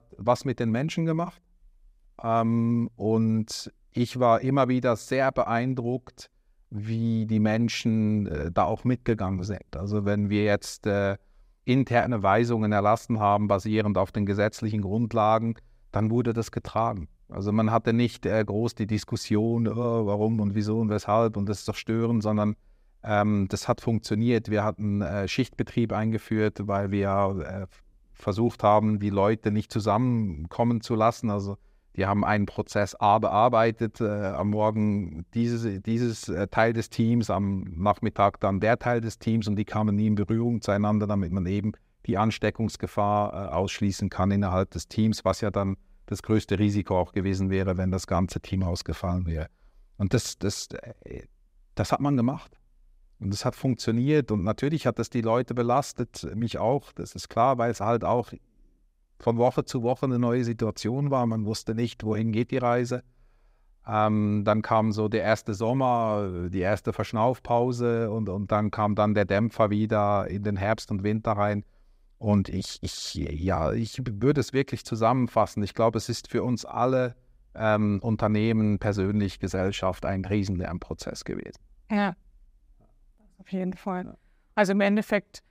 was mit den Menschen gemacht. Ähm, und ich war immer wieder sehr beeindruckt, wie die Menschen äh, da auch mitgegangen sind. Also wenn wir jetzt äh, interne Weisungen erlassen haben, basierend auf den gesetzlichen Grundlagen, dann wurde das getragen. Also man hatte nicht äh, groß die Diskussion, oh, warum und wieso und weshalb und das zerstören, sondern... Das hat funktioniert. Wir hatten einen Schichtbetrieb eingeführt, weil wir versucht haben, die Leute nicht zusammenkommen zu lassen. Also, die haben einen Prozess A bearbeitet: am Morgen dieses, dieses Teil des Teams, am Nachmittag dann der Teil des Teams und die kamen nie in Berührung zueinander, damit man eben die Ansteckungsgefahr ausschließen kann innerhalb des Teams, was ja dann das größte Risiko auch gewesen wäre, wenn das ganze Team ausgefallen wäre. Und das, das, das hat man gemacht. Und es hat funktioniert und natürlich hat das die Leute belastet, mich auch, das ist klar, weil es halt auch von Woche zu Woche eine neue Situation war. Man wusste nicht, wohin geht die Reise. Ähm, dann kam so der erste Sommer, die erste Verschnaufpause, und, und dann kam dann der Dämpfer wieder in den Herbst und Winter rein. Und ich, ich ja, ich würde es wirklich zusammenfassen. Ich glaube, es ist für uns alle ähm, Unternehmen, persönlich, Gesellschaft ein Riesenlärmprozess gewesen. Ja. Auf jeden Fall. Also im Endeffekt,